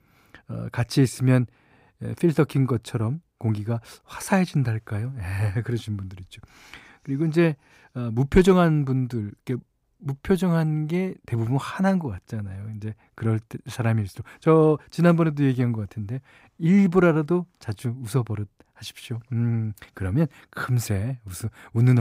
어, 같이 있으면 필터 킨 것처럼 공기가 화사해진달까요? 예, 그러신 분들 있죠. 그리고 이제 어, 무표정한 분들, 이게 무표정한 게 대부분 화난 것 같잖아요. 이제 그럴 사람일 수록저 지난번에도 얘기한 것 같은데 일부라도 자주 웃어버릇 하십시오. 음, 그러면 금세 웃어, 웃는